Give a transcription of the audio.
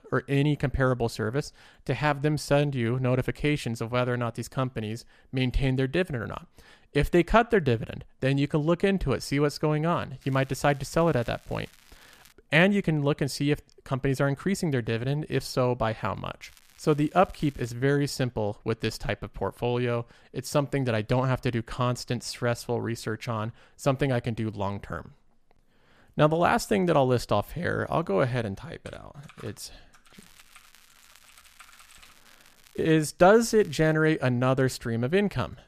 or any comparable service to have them send you notifications of whether or not these companies maintain their dividend or not if they cut their dividend then you can look into it see what's going on you might decide to sell it at that point and you can look and see if companies are increasing their dividend if so by how much so the upkeep is very simple with this type of portfolio. It's something that I don't have to do constant stressful research on, something I can do long term. Now the last thing that I'll list off here, I'll go ahead and type it out. It's is does it generate another stream of income?